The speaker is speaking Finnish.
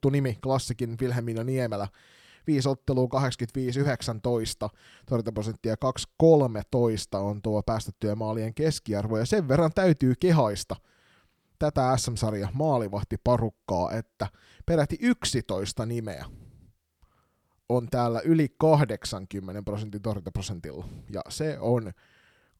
nimi, klassikin Vilhelmina Niemelä. Viisi ottelua 85-19, torjuntaprosenttia 213 on tuo päästetty maalien keskiarvo, ja sen verran täytyy kehaista tätä SM-sarja maalivahti parukkaa, että peräti 11 nimeä on täällä yli 80 prosentin torjuntaprosentilla, ja se on